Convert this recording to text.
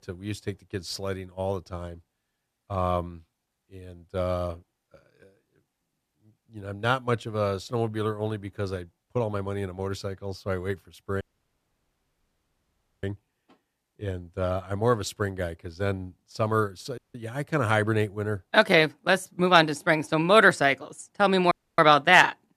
to – we used to take the kids sledding all the time. Um, and, uh, you know, I'm not much of a snowmobiler only because I put all my money in a motorcycle, so I wait for spring. And uh, I'm more of a spring guy because then summer so – yeah, I kind of hibernate winter. Okay, let's move on to spring. So motorcycles, tell me more about that.